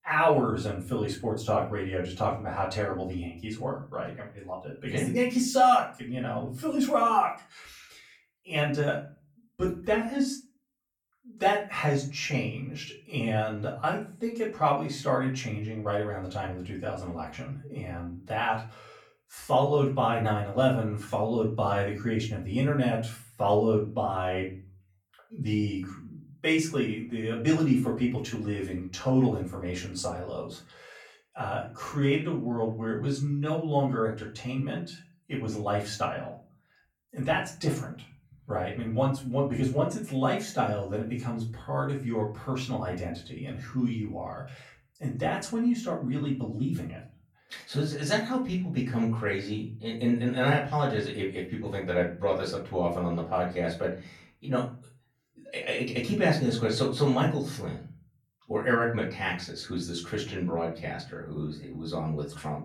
hours in Philly sports talk radio just talking about how terrible the Yankees were, right? Everybody loved it because yeah. the Yankees suck, and you know Philly's rock. And uh, but that has that has changed, and I think it probably started changing right around the time of the 2000 election, and that. Followed by 9/11, followed by the creation of the internet, followed by the basically the ability for people to live in total information silos uh, created a world where it was no longer entertainment; it was lifestyle, and that's different, right? I mean, once one because once it's lifestyle, then it becomes part of your personal identity and who you are, and that's when you start really believing it. So is, is that how people become crazy? And, and, and I apologize if, if people think that I've brought this up too often on the podcast. But you know, I, I, I keep asking this question. So, so Michael Flynn or Eric Metaxas, who's this Christian broadcaster who was on with